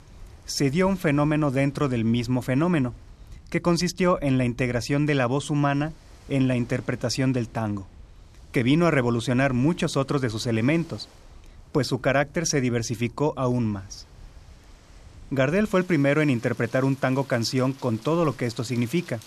se dio un fenómeno dentro del mismo fenómeno, que consistió en la integración de la voz humana en la interpretación del tango, que vino a revolucionar muchos otros de sus elementos, pues su carácter se diversificó aún más. Gardel fue el primero en interpretar un tango canción con todo lo que esto significa.